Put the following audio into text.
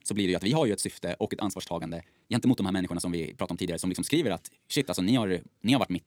så blir det ju att vi har ju ett syfte och ett ansvarstagande gentemot de här människorna som vi pratade om tidigare. Som liksom skriver att... shit, alltså, ni, har, ni har varit